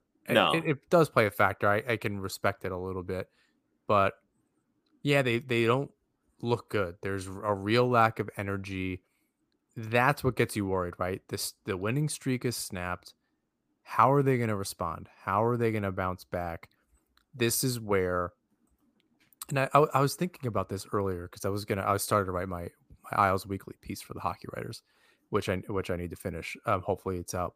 no. it, it, it does play a factor I, I can respect it a little bit but yeah they they don't look good there's a real lack of energy that's what gets you worried right this the winning streak is snapped how are they gonna respond how are they gonna bounce back this is where and I, I was thinking about this earlier because I was gonna I started to write my my Isles Weekly piece for the hockey writers, which I which I need to finish. Um, hopefully it's out